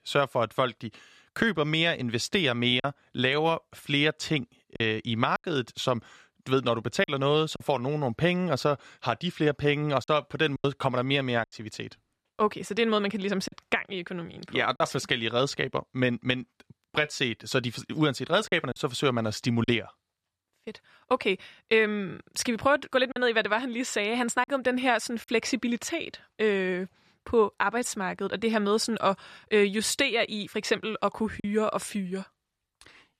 Sørg for, at folk de køber mere, investerer mere, laver flere ting øh, i markedet, som du ved, når du betaler noget, så får nogen nogle penge, og så har de flere penge, og så på den måde kommer der mere og mere aktivitet. Okay, så det er en måde, man kan ligesom sætte gang i økonomien på. Ja, og der er forskellige redskaber, men, men bredt set, så de, uanset redskaberne, så forsøger man at stimulere Fedt. Okay. Øhm, skal vi prøve at gå lidt mere ned i, hvad det var, han lige sagde? Han snakkede om den her sådan, fleksibilitet øh, på arbejdsmarkedet, og det her med sådan, at øh, justere i for eksempel at kunne hyre og fyre.